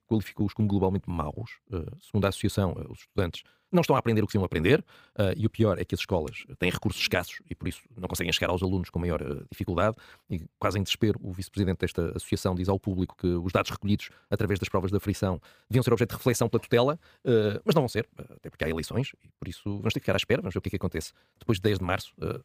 qualificou-os como globalmente maus. Uh, segundo a Associação, uh, os estudantes não estão a aprender o que se vão aprender, uh, e o pior é que as escolas têm recursos escassos e, por isso, não conseguem chegar aos alunos com maior uh, dificuldade, e, Quase em desespero, o vice-presidente desta associação diz ao público que os dados recolhidos através das provas da de frição deviam ser objeto de reflexão pela tutela, mas não vão ser, até porque há eleições e por isso vamos ter que ficar à espera, vamos ver o que é que acontece depois de 10 de março.